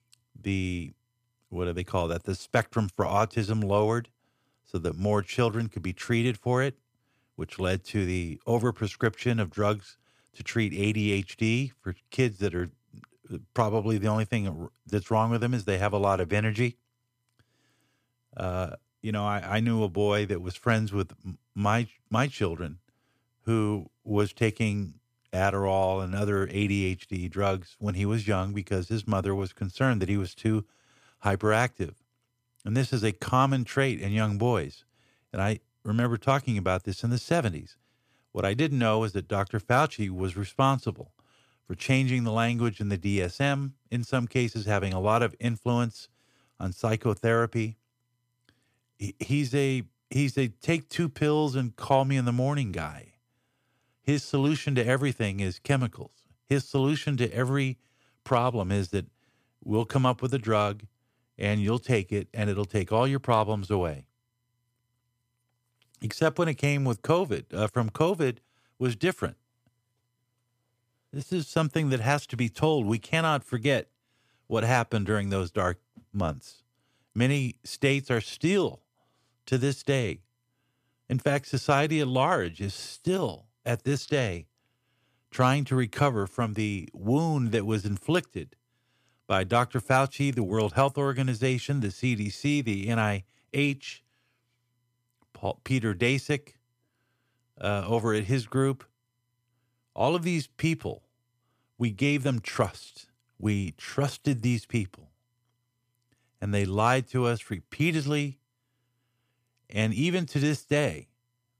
the what do they call that? The spectrum for autism lowered, so that more children could be treated for it, which led to the overprescription of drugs to treat ADHD for kids that are probably the only thing that's wrong with them is they have a lot of energy. Uh, you know, I, I knew a boy that was friends with my, my children who was taking Adderall and other ADHD drugs when he was young because his mother was concerned that he was too hyperactive. And this is a common trait in young boys. And I remember talking about this in the 70s. What I didn't know is that Dr. Fauci was responsible for changing the language in the DSM, in some cases, having a lot of influence on psychotherapy. He's a, he's a take two pills and call me in the morning guy. His solution to everything is chemicals. His solution to every problem is that we'll come up with a drug and you'll take it and it'll take all your problems away. Except when it came with COVID, uh, from COVID was different. This is something that has to be told. We cannot forget what happened during those dark months. Many states are still. To this day. In fact, society at large is still at this day trying to recover from the wound that was inflicted by Dr. Fauci, the World Health Organization, the CDC, the NIH, Paul, Peter Dasick uh, over at his group. All of these people, we gave them trust. We trusted these people. And they lied to us repeatedly. And even to this day,